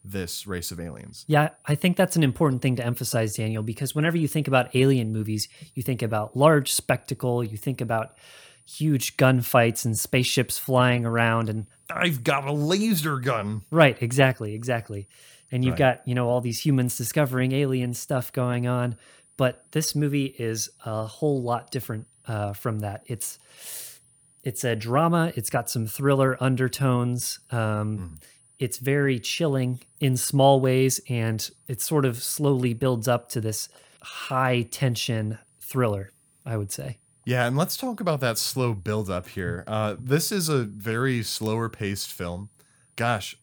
this race of aliens. Yeah, I think that's an important thing to emphasize, Daniel, because whenever you think about alien movies, you think about large spectacle, you think about huge gunfights and spaceships flying around and I've got a laser gun right exactly exactly and right. you've got you know all these humans discovering alien stuff going on. but this movie is a whole lot different uh, from that. it's it's a drama it's got some thriller undertones. Um, mm-hmm. it's very chilling in small ways and it sort of slowly builds up to this high tension thriller, I would say. Yeah, and let's talk about that slow build-up here. Uh, this is a very slower-paced film. Gosh,